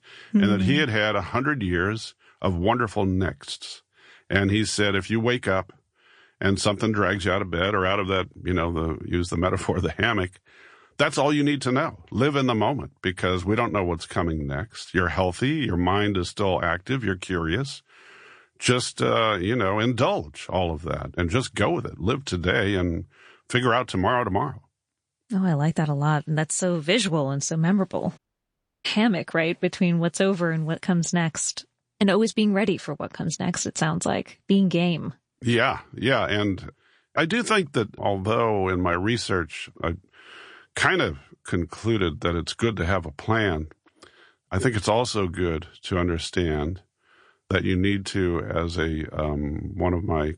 and that he had had a hundred years of wonderful nexts and he said if you wake up and something drags you out of bed or out of that you know the use the metaphor the hammock that's all you need to know. Live in the moment because we don't know what's coming next. You're healthy. Your mind is still active. You're curious. Just, uh, you know, indulge all of that and just go with it. Live today and figure out tomorrow. Tomorrow. Oh, I like that a lot. And that's so visual and so memorable. hammock, right, between what's over and what comes next and always being ready for what comes next, it sounds like. Being game. Yeah. Yeah. And I do think that although in my research, I, kind of concluded that it's good to have a plan i think it's also good to understand that you need to as a um, one of my